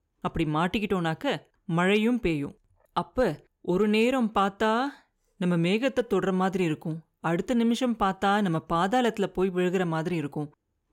அப்படி மாட்டிக்கிட்டோனாக்க மழையும் பெய்யும் அப்போ ஒரு நேரம் பார்த்தா நம்ம மேகத்தை தொடுற மாதிரி இருக்கும் அடுத்த நிமிஷம் பார்த்தா நம்ம பாதாளத்தில் போய் விழுகிற மாதிரி இருக்கும்